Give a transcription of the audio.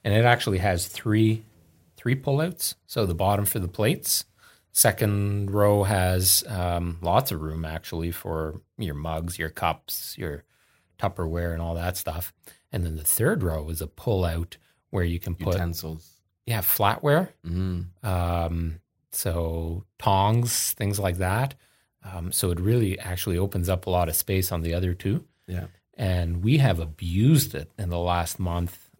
And it actually has three, three pullouts. So the bottom for the plates, second row has um, lots of room actually for your mugs, your cups, your Tupperware, and all that stuff. And then the third row is a pullout where you can put utensils. Yeah, flatware. Mm-hmm. Um, so tongs, things like that. Um, so it really actually opens up a lot of space on the other two. Yeah. And we have abused it in the last month.